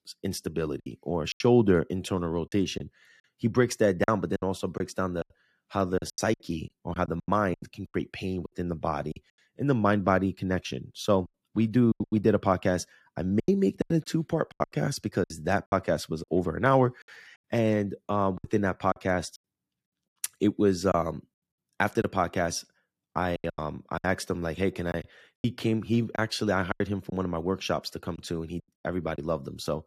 instability or shoulder internal rotation. He breaks that down, but then also breaks down the how the psyche or how the mind can create pain within the body in the mind-body connection. So we do we did a podcast. I may make that a two-part podcast because that podcast was over an hour. And um uh, within that podcast, it was um after the podcast, I um I asked him like, hey can I he came he actually I hired him from one of my workshops to come to and he everybody loved him. so